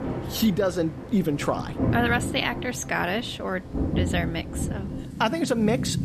he doesn't even try. Are the rest of the actors Scottish, or is there a mix of? I think it's a mix.